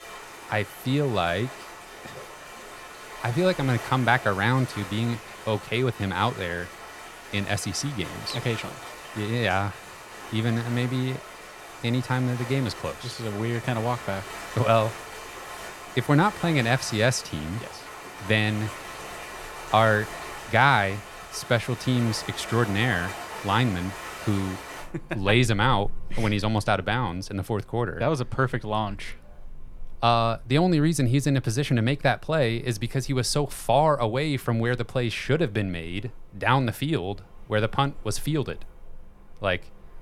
I feel like I feel like I'm going to come back around to being okay with him out there in SEC games occasionally. Yeah, even maybe anytime that the game is close. This is a weird kind of walk back. Well, if we're not playing an FCS team, yes, then our guy. Special teams extraordinaire lineman who lays him out when he's almost out of bounds in the fourth quarter. That was a perfect launch. Uh, the only reason he's in a position to make that play is because he was so far away from where the play should have been made down the field where the punt was fielded. Like